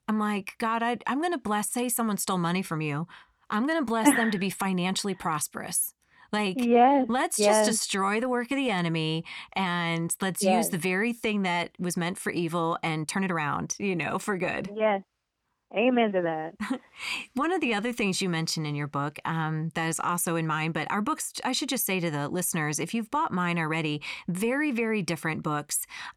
I'm like, God, I I'm going to bless. Say someone stole money from you. I'm going to bless them to be financially prosperous. Like, yes, let's yes. just destroy the work of the enemy and let's yes. use the very thing that was meant for evil and turn it around, you know, for good. Yes. Amen to that. One of the other things you mentioned in your book um, that is also in mine, but our books, I should just say to the listeners, if you've bought mine already, very, very different books.